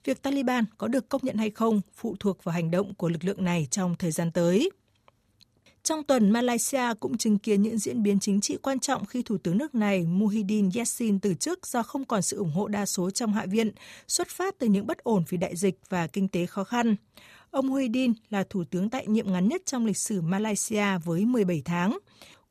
việc Taliban có được công nhận hay không phụ thuộc vào hành động của lực lượng này trong thời gian tới. Trong tuần, Malaysia cũng chứng kiến những diễn biến chính trị quan trọng khi thủ tướng nước này, Muhyiddin Yassin từ chức do không còn sự ủng hộ đa số trong hạ viện, xuất phát từ những bất ổn vì đại dịch và kinh tế khó khăn. Ông Muhyiddin là thủ tướng tại nhiệm ngắn nhất trong lịch sử Malaysia với 17 tháng.